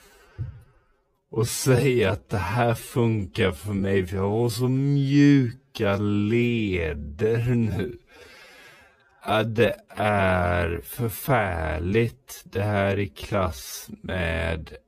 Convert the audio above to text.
och säga att det här funkar för mig, för jag har så mjuka leder nu. Ja, det är förfärligt. Det här är i klass med